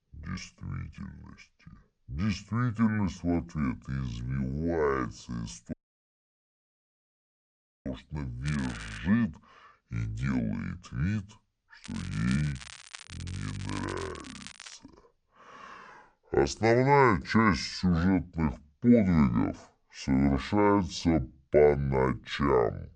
действительности. Действительность в ответ извивается, истошно визжит и делает вид, что ей не нравится. Основная часть сюжетных подвигов совершается по ночам,